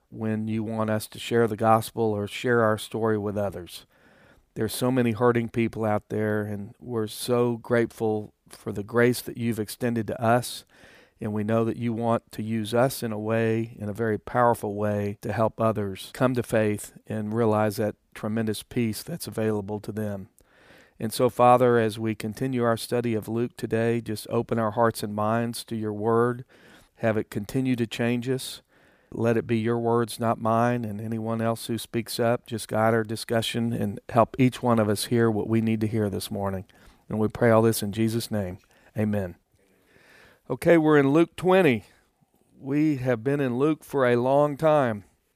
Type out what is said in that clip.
when you want us to share the gospel or share our story with others. There's so many hurting people out there and we're so grateful for the grace that you've extended to us and we know that you want to use us in a way in a very powerful way to help others come to faith and realize that tremendous peace that's available to them. And so, Father, as we continue our study of Luke today, just open our hearts and minds to your word. Have it continue to change us. Let it be your words, not mine. And anyone else who speaks up, just guide our discussion and help each one of us hear what we need to hear this morning. And we pray all this in Jesus' name. Amen. Okay, we're in Luke 20. We have been in Luke for a long time,